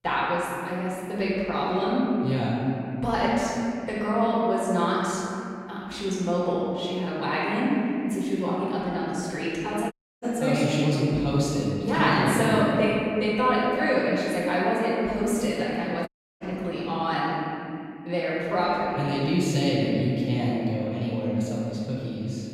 that was, I guess, the big problem. Yeah. But the girl was not, um, she was mobile, she had a wagon so she was walking up and down the street outside of dispensary. Oh, so she wasn't posted. Yeah, and so they they thought it through and she's like I wasn't posted. Like I wasn't technically on their property. And they do say that you can go anywhere to sell these cookies.